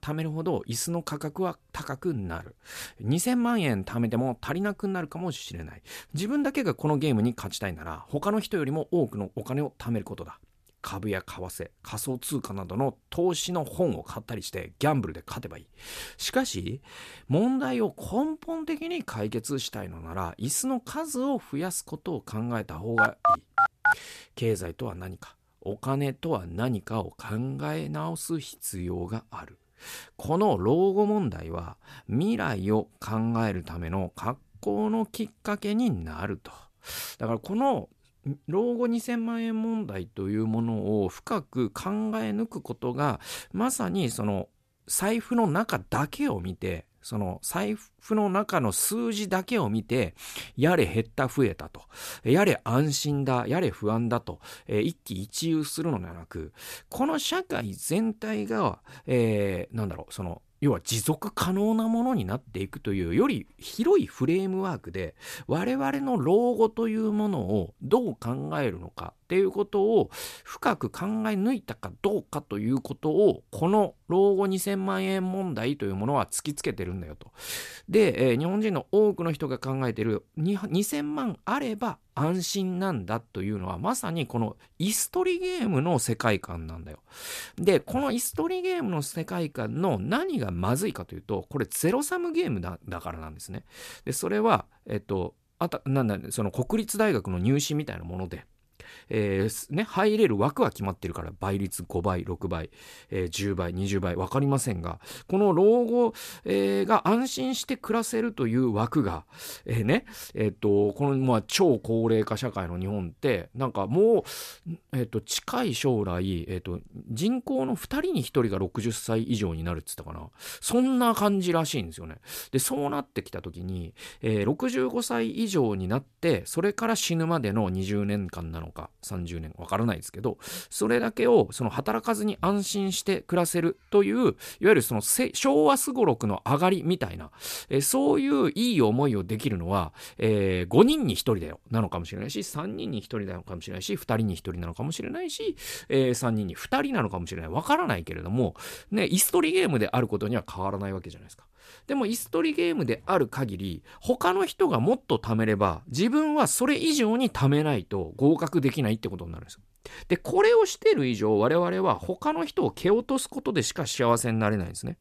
貯めるほど椅子の価格は高くなる2,000万円貯めても足りなくなるかもしれない自分だけがこのゲームに勝ちたいなら他の人よりも多くのお金を貯めることだ株や為替仮想通貨などの投資の本を買ったりしてギャンブルで勝てばいいしかし問題を根本的に解決したいのなら椅子の数を増やすことを考えた方がいい経済とは何かお金とは何かを考え直す必要があるこの老後問題は未来を考えるるためのの格好のきっかけになるとだからこの老後2,000万円問題というものを深く考え抜くことがまさにその財布の中だけを見て。その財布の中の数字だけを見て、やれ減った増えたと、やれ安心だ、やれ不安だと、えー、一喜一遊するのではなく、この社会全体が、えー、なんだろう、その、要は持続可能なものになっていくというより広いフレームワークで我々の老後というものをどう考えるのかっていうことを深く考え抜いたかどうかということをこの老後2000万円問題というものは突きつけてるんだよと。で、えー、日本人の多くの人が考えてる2000万あれば。安心ななんんだだというのののはまさにこのイストリゲームの世界観なんだよで、このイストリゲームの世界観の何がまずいかというと、これゼロサムゲームだからなんですね。で、それは、えっと、あた、なんだ、ね、その国立大学の入試みたいなもので。えーね、入れる枠は決まってるから倍率5倍、6倍、えー、10倍、20倍、わかりませんが、この老後、えー、が安心して暮らせるという枠が、えー、ね、えっ、ー、と、この、まあ、超高齢化社会の日本って、なんかもう、えっ、ー、と、近い将来、えっ、ー、と、人口の2人に1人が60歳以上になるって言ったかな。そんな感じらしいんですよね。で、そうなってきたときに、えー、65歳以上になって、それから死ぬまでの20年間なのか、30年分からないですけど、それだけを、その、働かずに安心して暮らせるという、いわゆるその、昭和スゴろくの上がりみたいなえ、そういういい思いをできるのは、えー、5人に1人だよ、なのかもしれないし、3人に1人なのかもしれないし、2人に1人なのかもしれないし、えー、3人に2人なのかもしれない。分からないけれども、ね、椅子取りゲームであることには変わらないわけじゃないですか。でも椅子取りゲームである限り他の人がもっと貯めれば自分はそれ以上に貯めないと合格できないってことになるんですよ。でこれをしてる以上我々は他の人を蹴落ととすすこででしか幸せになれなれいんですね